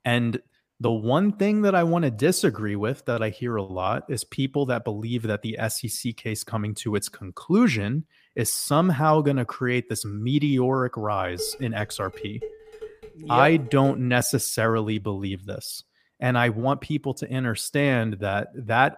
and the one thing that I want to disagree with that I hear a lot is people that believe that the SEC case coming to its conclusion is somehow going to create this meteoric rise in XRP. Yep. I don't necessarily believe this, and I want people to understand that that